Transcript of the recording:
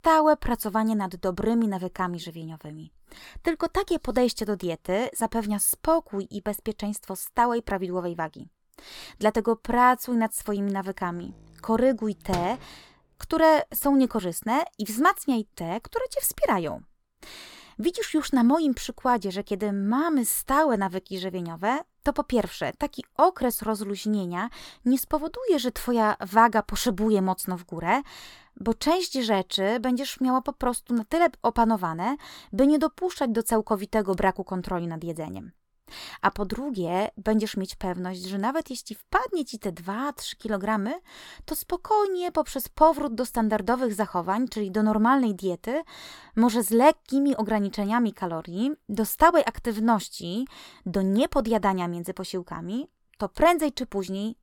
pracowanie nad dobrymi nawykami żywieniowymi. Tylko takie podejście do diety zapewnia spokój i bezpieczeństwo stałej, prawidłowej wagi. Dlatego pracuj nad swoimi nawykami, koryguj te, które są niekorzystne i wzmacniaj te, które cię wspierają. Widzisz już na moim przykładzie, że kiedy mamy stałe nawyki żywieniowe to po pierwsze, taki okres rozluźnienia nie spowoduje, że twoja waga poszebuje mocno w górę, bo część rzeczy będziesz miała po prostu na tyle opanowane, by nie dopuszczać do całkowitego braku kontroli nad jedzeniem. A po drugie, będziesz mieć pewność, że nawet jeśli wpadnie Ci te 2-3 kilogramy, to spokojnie poprzez powrót do standardowych zachowań, czyli do normalnej diety, może z lekkimi ograniczeniami kalorii, do stałej aktywności, do niepodjadania między posiłkami, to prędzej czy później